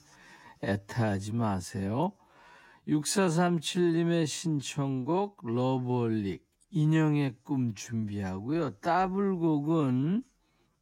애타하지 마세요. 6437님의 신청곡 러브홀릭, 인형의 꿈 준비하고요. 따블곡은